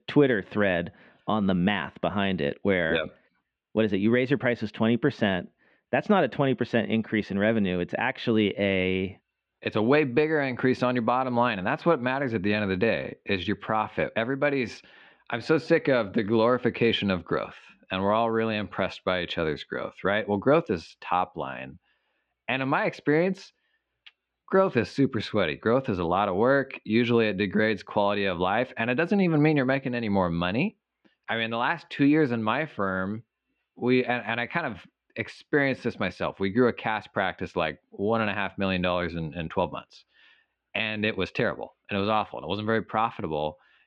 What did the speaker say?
Twitter thread on the math behind it where. Yeah. What is it? You raise your prices 20%. That's not a 20% increase in revenue. It's actually a. It's a way bigger increase on your bottom line. And that's what matters at the end of the day is your profit. Everybody's. I'm so sick of the glorification of growth. And we're all really impressed by each other's growth, right? Well, growth is top line. And in my experience, growth is super sweaty. Growth is a lot of work. Usually it degrades quality of life. And it doesn't even mean you're making any more money. I mean, the last two years in my firm, we and, and i kind of experienced this myself we grew a cast practice like one and a half million dollars in in 12 months and it was terrible and it was awful and it wasn't very profitable